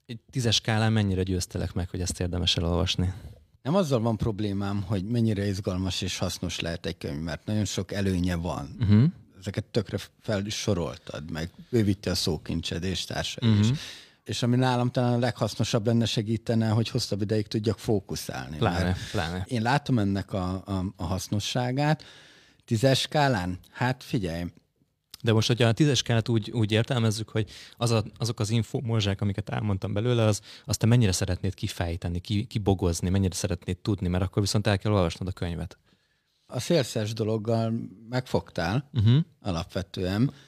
Egy tízes skálán mennyire győztelek meg, hogy ezt érdemes elolvasni? Nem azzal van problémám, hogy mennyire izgalmas és hasznos lehet egy könyv, mert nagyon sok előnye van. Uh-huh. Ezeket tökre felsoroltad, meg bővíti a szókincsed és és ami nálam talán a leghasznosabb lenne segítene, hogy hosszabb ideig tudjak fókuszálni. pláne. pláne. Én látom ennek a, a, a hasznosságát. Tízes skálán, hát figyelj. De most, hogy a tízes skálát úgy, úgy értelmezzük, hogy az a, azok az info amiket elmondtam belőle, az aztán mennyire szeretnéd kifejteni, ki, kibogozni, mennyire szeretnéd tudni, mert akkor viszont el kell olvasnod a könyvet. A szélszes dologgal megfogtál uh-huh. alapvetően,